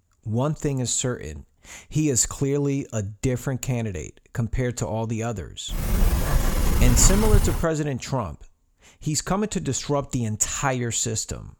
one thing is certain he is clearly a different candidate compared to all the others. And similar to President Trump, he's coming to disrupt the entire system.